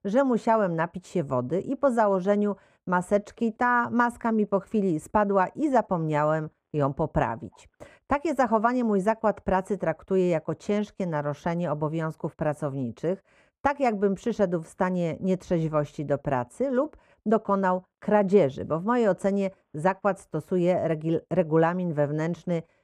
że musiałem napić się wody, i po założeniu maseczki ta maska mi po chwili spadła i zapomniałem, Ją poprawić. Takie zachowanie mój zakład pracy traktuje jako ciężkie naruszenie obowiązków pracowniczych, tak jakbym przyszedł w stanie nietrzeźwości do pracy lub dokonał kradzieży, bo w mojej ocenie zakład stosuje regulamin wewnętrzny